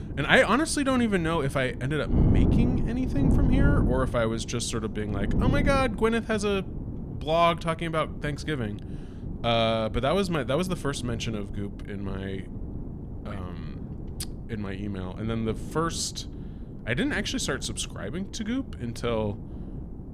And I honestly don't even know if I ended up making anything from here, or if I was just sort of being like, Oh my God, Gwyneth has a blog talking about Thanksgiving. Uh, but that was my that was the first mention of Goop in my um in my email, and then the first I didn't actually start subscribing to Goop until.